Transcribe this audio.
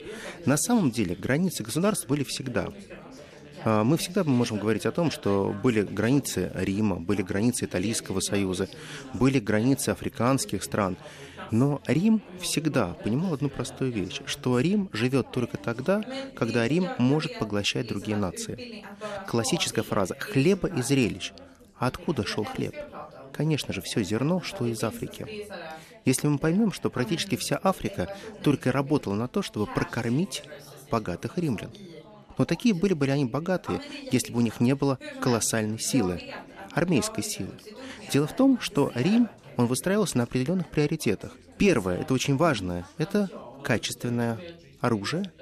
На самом деле границы государств были всегда. Мы всегда можем говорить о том, что были границы Рима, были границы Италийского союза, были границы африканских стран. Но Рим всегда понимал одну простую вещь, что Рим живет только тогда, когда Рим может поглощать другие нации. Классическая фраза «хлеба и зрелищ». Откуда шел хлеб? конечно же, все зерно шло из Африки. Если мы поймем, что практически вся Африка только работала на то, чтобы прокормить богатых римлян. Но такие были бы ли они богатые, если бы у них не было колоссальной силы, армейской силы. Дело в том, что Рим, он выстраивался на определенных приоритетах. Первое, это очень важное, это качественное оружие,